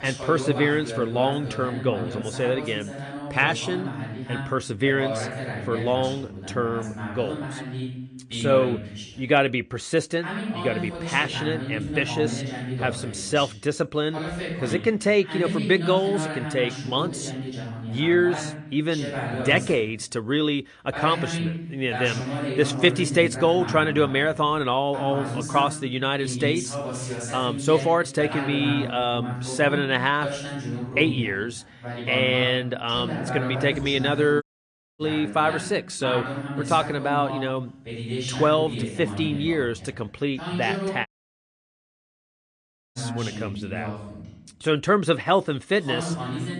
and perseverance for long-term goals i'm going to say that again passion and perseverance for long-term goals so you got to be persistent you got to be passionate ambitious have some self-discipline because it can take you know for big goals it can take months, years, even decades to really accomplish you know, them. This fifty states goal, trying to do a marathon and all all across the United States. Um, so far, it's taken me um, seven and a half, eight years, and um, it's going to be taking me another probably five or six. So we're talking about you know twelve to fifteen years to complete that task. grace when it comes to that. So in terms of health and fitness,